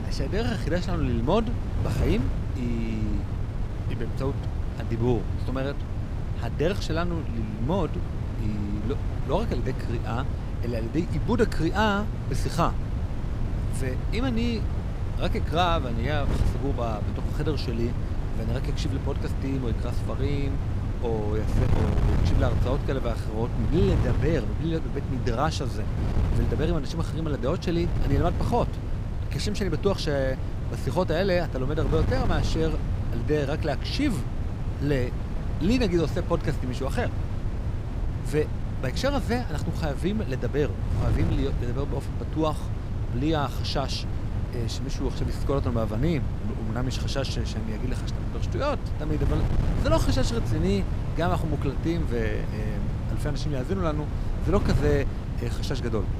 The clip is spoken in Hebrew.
שהדרך היחידה שלנו ללמוד בחיים היא... היא באמצעות הדיבור. זאת אומרת, הדרך שלנו ללמוד היא לא רק על ידי קריאה, אלא על ידי עיבוד הקריאה בשיחה. ואם אני רק אקרא ואני אהיה סגור ב... בתוך החדר שלי, ואני רק אקשיב לפודקאסטים או אקרא ספרים, או, יעשה, או יקשיב להרצאות כאלה ואחרות, מבלי לדבר, מבלי להיות בבית מדרש הזה, ולדבר עם אנשים אחרים על הדעות שלי, אני אלמד פחות. כשם שאני בטוח שבשיחות האלה אתה לומד הרבה יותר מאשר על ידי רק להקשיב לי, נגיד עושה פודקאסט עם מישהו אחר. ובהקשר הזה אנחנו חייבים לדבר. אנחנו חייבים להיות, לדבר באופן פתוח, בלי החשש. שמישהו עכשיו יסקול אותנו באבנים, אמנם יש חשש ש- שאני אגיד לך שאתה מדבר שטויות תמיד, אבל זה לא חשש רציני, גם אנחנו מוקלטים ואלפי אנשים יאזינו לנו, זה לא כזה חשש גדול,